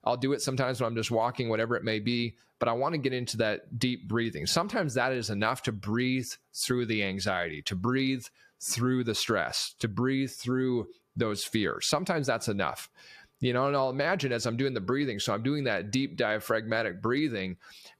I'll do it sometimes when I'm just walking whatever it may be, but I want to get into that deep breathing. Sometimes that is enough to breathe through the anxiety, to breathe through the stress, to breathe through those fears. Sometimes that's enough. You know, and I'll imagine as I'm doing the breathing, so I'm doing that deep diaphragmatic breathing,